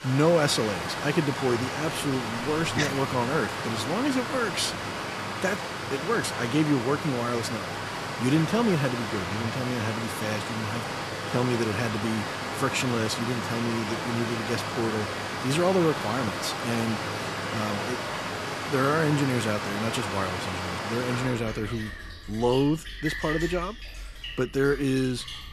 no SLAs, I could deploy the absolute worst network on earth. But as long as it works, that's. It works. I gave you a working wireless network. You didn't tell me it had to be good. You didn't tell me it had to be fast. You didn't have to tell me that it had to be frictionless. You didn't tell me that you needed a guest portal. These are all the requirements. And um, it, there are engineers out there—not just wireless engineers—but there are engineers out there who loathe this part of the job. But there is